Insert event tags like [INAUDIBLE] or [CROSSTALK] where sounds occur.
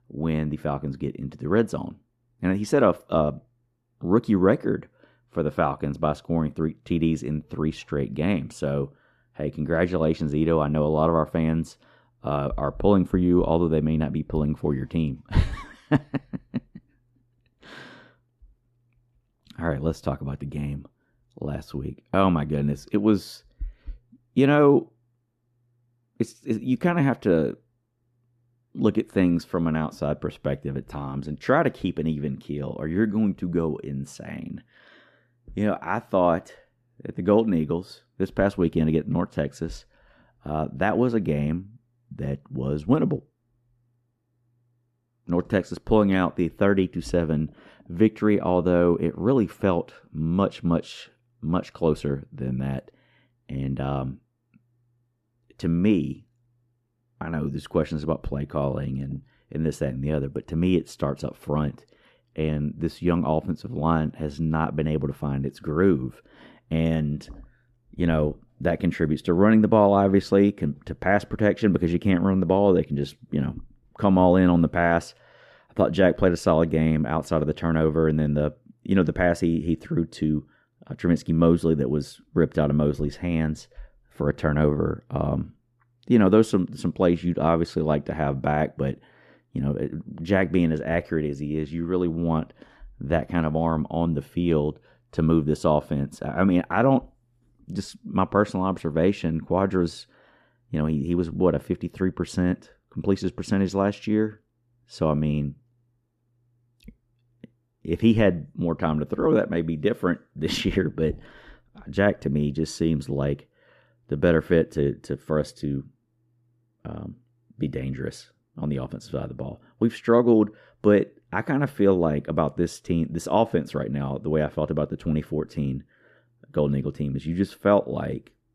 when the Falcons get into the red zone. And he set a rookie record for the Falcons by scoring three TDs in three straight games. So, hey, congratulations, Ito. I know a lot of our fans uh, are pulling for you, although they may not be pulling for your team. [LAUGHS] All right, let's talk about the game. Last week, oh my goodness, it was, you know, it's, it's you kind of have to look at things from an outside perspective at times and try to keep an even keel, or you're going to go insane. You know, I thought at the Golden Eagles this past weekend against North Texas, uh, that was a game that was winnable. North Texas pulling out the thirty to seven victory, although it really felt much much. Much closer than that, and um, to me, I know these questions about play calling and, and this that and the other. But to me, it starts up front, and this young offensive line has not been able to find its groove, and you know that contributes to running the ball. Obviously, can, to pass protection, because you can't run the ball, they can just you know come all in on the pass. I thought Jack played a solid game outside of the turnover, and then the you know the pass he he threw to. Uh, Treminsky Mosley that was ripped out of Mosley's hands for a turnover. Um, you know those are some some plays you'd obviously like to have back, but you know it, jack being as accurate as he is, you really want that kind of arm on the field to move this offense I mean, I don't just my personal observation Quadras you know he he was what a fifty three percent completes percentage last year, so I mean. If he had more time to throw, that may be different this year. But Jack, to me, just seems like the better fit to, to for us to um, be dangerous on the offensive side of the ball. We've struggled, but I kind of feel like about this team, this offense right now, the way I felt about the 2014 Golden Eagle team is, you just felt like